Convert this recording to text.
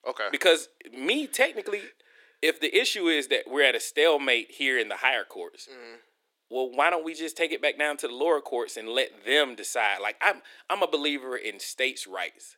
okay because me technically if the issue is that we're at a stalemate here in the higher courts mm-hmm. well why don't we just take it back down to the lower courts and let them decide like i'm i'm a believer in states rights